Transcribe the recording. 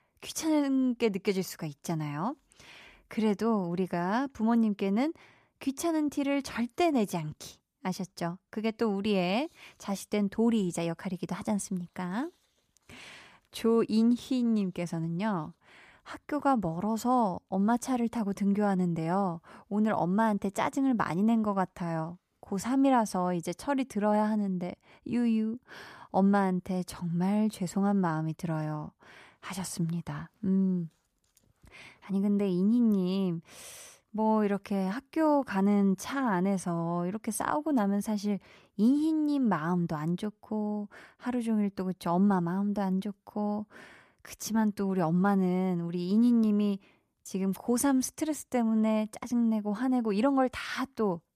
귀찮게 느껴질 수가 있잖아요. 그래도 우리가 부모님께는 귀찮은 티를 절대 내지 않기 아셨죠? 그게 또 우리의 자식된 도리이자 역할이기도 하지 않습니까? 조인희님께서는요. 학교가 멀어서 엄마 차를 타고 등교하는데요. 오늘 엄마한테 짜증을 많이 낸것 같아요. 고3이라서 이제 철이 들어야 하는데, 유유, 엄마한테 정말 죄송한 마음이 들어요. 하셨습니다. 음. 아니, 근데, 인희님, 뭐, 이렇게 학교 가는 차 안에서 이렇게 싸우고 나면 사실 인희님 마음도 안 좋고, 하루 종일 또 그쵸, 엄마 마음도 안 좋고, 그치만 또 우리 엄마는 우리 인희님이 지금 고3 스트레스 때문에 짜증내고 화내고 이런 걸다또